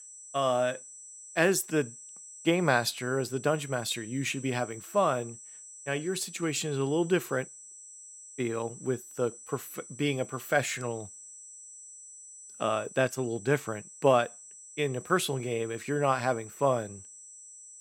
uh as the game master as the dungeon master you should be having fun now your situation is a little different, Bill, with the prof- being a professional. Uh, that's a little different, but in a personal game, if you're not having fun